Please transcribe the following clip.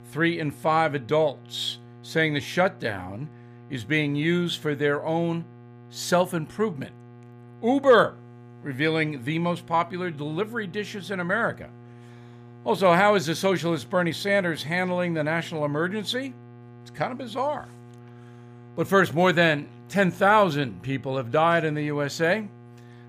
Three in five adults saying the shutdown is being used for their own self improvement. Uber! Revealing the most popular delivery dishes in America. Also, how is the socialist Bernie Sanders handling the national emergency? It's kind of bizarre. But first, more than 10,000 people have died in the USA,